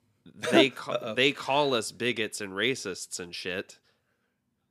they ca- they call us bigots and racists and shit,